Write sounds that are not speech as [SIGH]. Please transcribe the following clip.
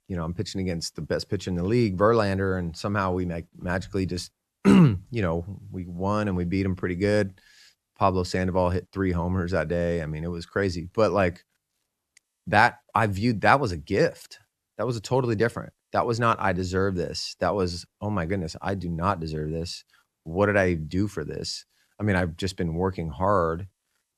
you know, i'm pitching against the best pitcher in the league verlander and somehow we mag- magically just [CLEARS THROAT] you know we won and we beat him pretty good pablo sandoval hit 3 homers that day i mean it was crazy but like that i viewed that was a gift that was a totally different that was not i deserve this that was oh my goodness i do not deserve this what did i do for this i mean i've just been working hard